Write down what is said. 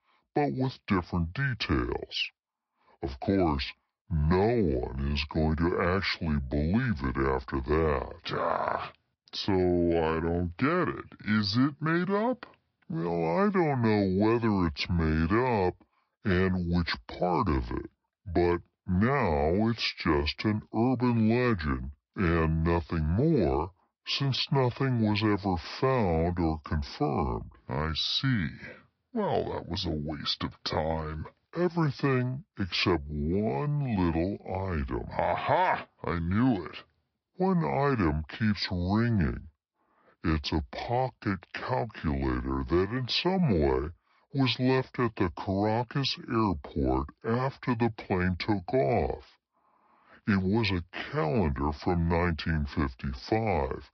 but with different details. Of course, no one is going to actually believe it after that. Ah, so I don't get it. Is it made up? Well, I don't know whether it's made up and which part of it. But now it's just an urban legend and nothing more since nothing was ever found or confirmed. I see. Well, that was a waste of time. Everything except one little item. Aha! I knew it! One item keeps ringing. It's a pocket calculator that, in some way, was left at the Caracas airport after the plane took off. It was a calendar from 1955,